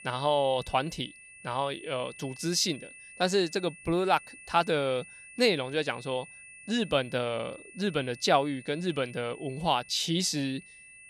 然后团体，然后呃组织性的。但是这个 Blue Lock 它的内容就在讲说，日本的日本的教育跟日本的文化其实。